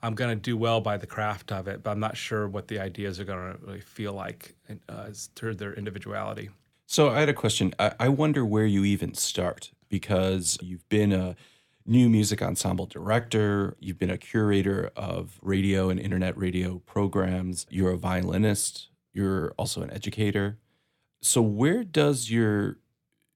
I'm going to do well by the craft of it, but I'm not sure what the ideas are going to really feel like as uh, to their individuality. So I had a question. I-, I wonder where you even start because you've been a new music ensemble director you've been a curator of radio and internet radio programs you're a violinist you're also an educator so where does your